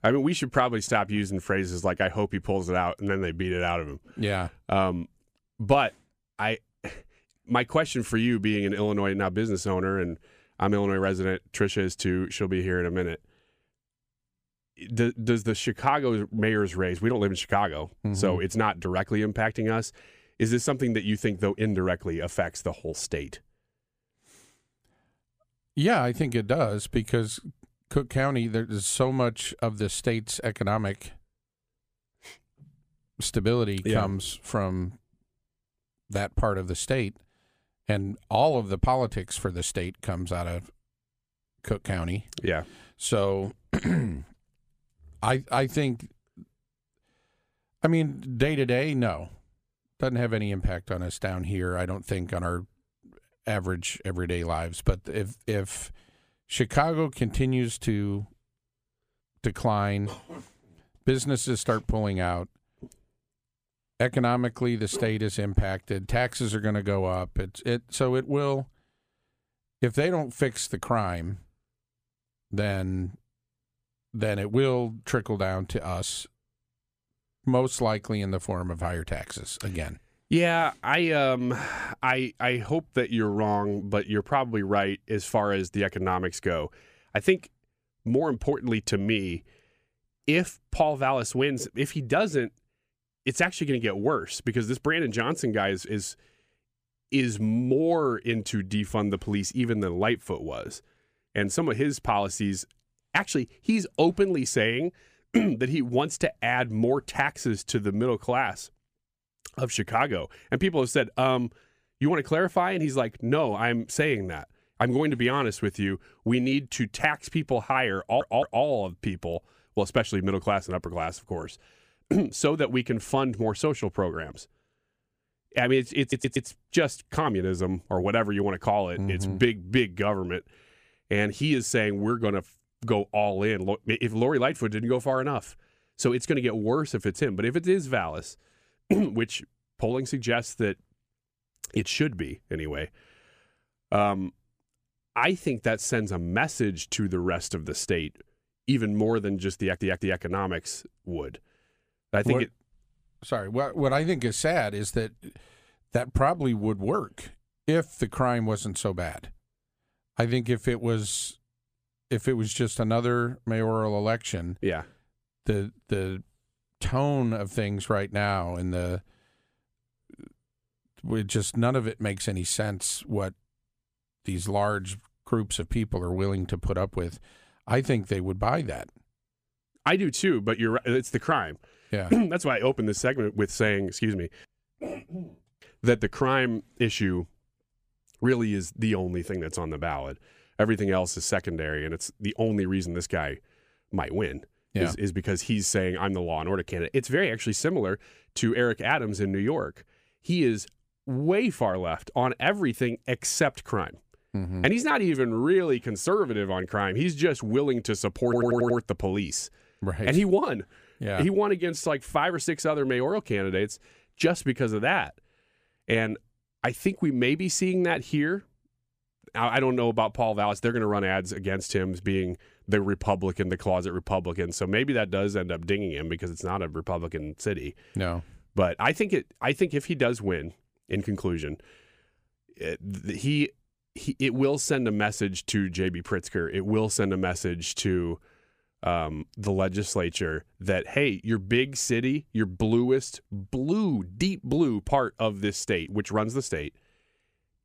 I mean, we should probably stop using phrases like "I hope he pulls it out" and then they beat it out of him. Yeah. Um. But I, my question for you, being an Illinois now business owner and i'm illinois resident Trisha is too she'll be here in a minute D- does the chicago mayor's raise we don't live in chicago mm-hmm. so it's not directly impacting us is this something that you think though indirectly affects the whole state yeah i think it does because cook county there's so much of the state's economic stability yeah. comes from that part of the state and all of the politics for the state comes out of cook county yeah so i i think i mean day to day no doesn't have any impact on us down here i don't think on our average everyday lives but if if chicago continues to decline businesses start pulling out economically the state is impacted taxes are going to go up it's it so it will if they don't fix the crime then then it will trickle down to us most likely in the form of higher taxes again yeah I um, I I hope that you're wrong but you're probably right as far as the economics go I think more importantly to me if Paul Vallis wins if he doesn't it's actually going to get worse because this Brandon Johnson guy is, is is more into defund the police even than Lightfoot was, and some of his policies. Actually, he's openly saying that he wants to add more taxes to the middle class of Chicago. And people have said, um, "You want to clarify?" And he's like, "No, I'm saying that. I'm going to be honest with you. We need to tax people higher. All of people, well, especially middle class and upper class, of course." So that we can fund more social programs. I mean, it's it's just communism or whatever you want to call it. Mm-hmm. It's big, big government, and he is saying we're going to f- go all in. If Lori Lightfoot didn't go far enough, so it's going to get worse if it's him. But if it is Vallis, which polling suggests that it should be anyway, um, I think that sends a message to the rest of the state even more than just the economics would. I think what? it sorry what what i think is sad is that that probably would work if the crime wasn't so bad i think if it was if it was just another mayoral election yeah the the tone of things right now and the it just none of it makes any sense what these large groups of people are willing to put up with i think they would buy that i do too but you right. it's the crime yeah. That's why I opened this segment with saying, excuse me, that the crime issue really is the only thing that's on the ballot. Everything else is secondary, and it's the only reason this guy might win yeah. is, is because he's saying, I'm the law and order candidate. It's very actually similar to Eric Adams in New York. He is way far left on everything except crime, mm-hmm. and he's not even really conservative on crime, he's just willing to support the police. Right. And he won. Yeah. He won against like five or six other mayoral candidates just because of that, and I think we may be seeing that here. I don't know about Paul Vallis. they're going to run ads against him as being the Republican, the closet Republican. So maybe that does end up dinging him because it's not a Republican city. No, but I think it. I think if he does win in conclusion, it, he he it will send a message to JB Pritzker. It will send a message to. Um, the legislature that hey your big city your bluest blue deep blue part of this state which runs the state